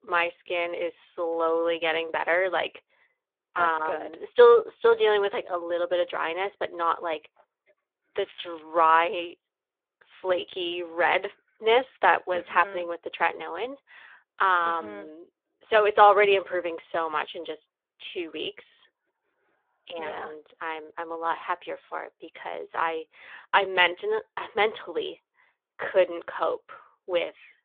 my skin is slowly getting better like that's good um, still still dealing with like a little bit of dryness but not like the dry flaky redness that was mm-hmm. happening with the tretinoin um mm-hmm. so it's already improving so much in just two weeks and yeah. i'm i'm a lot happier for it because i I, ment- I mentally couldn't cope with